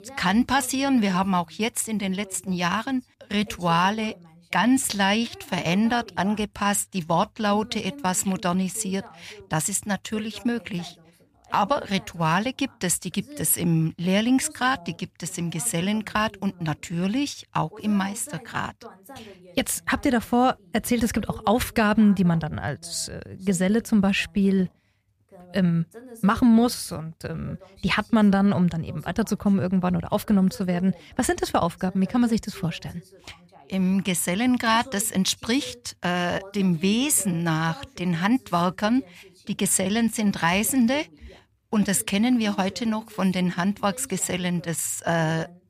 kann passieren. wir haben auch jetzt in den letzten jahren rituale ganz leicht verändert, angepasst, die Wortlaute etwas modernisiert. Das ist natürlich möglich. Aber Rituale gibt es, die gibt es im Lehrlingsgrad, die gibt es im Gesellengrad und natürlich auch im Meistergrad. Jetzt habt ihr davor erzählt, es gibt auch Aufgaben, die man dann als äh, Geselle zum Beispiel ähm, machen muss und ähm, die hat man dann, um dann eben weiterzukommen irgendwann oder aufgenommen zu werden. Was sind das für Aufgaben? Wie kann man sich das vorstellen? im gesellengrad das entspricht äh, dem wesen nach den handwerkern die gesellen sind reisende und das kennen wir heute noch von den handwerksgesellen des